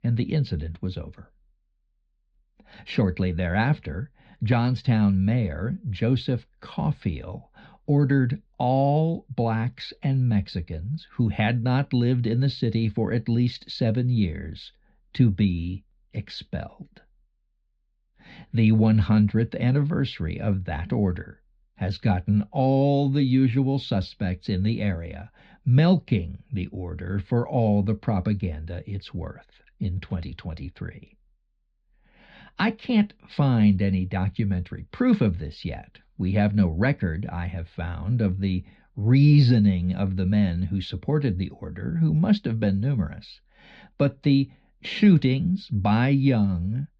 And the incident was over. Shortly thereafter, Johnstown Mayor Joseph Caulfield ordered all blacks and Mexicans who had not lived in the city for at least seven years to be expelled. The 100th anniversary of that order has gotten all the usual suspects in the area milking the order for all the propaganda it's worth in 2023. I can't find any documentary proof of this yet. We have no record, I have found, of the reasoning of the men who supported the order, who must have been numerous. But the shootings by young